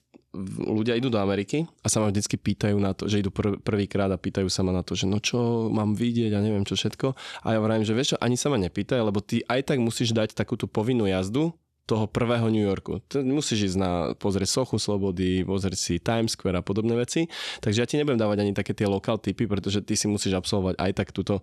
ľudia idú do Ameriky a sa ma vždycky pýtajú na to, že idú prvýkrát a pýtajú sa ma na to, že no čo mám vidieť a ja neviem čo všetko. A ja hovorím, že vieš čo, ani sa ma nepýtaj, lebo ty aj tak musíš dať takú tú povinnú jazdu toho prvého New Yorku. Ty musíš ísť na, pozrieť Sochu Slobody, pozrieť si Times Square a podobné veci. Takže ja ti nebudem dávať ani také tie lokal typy, pretože ty si musíš absolvovať aj tak túto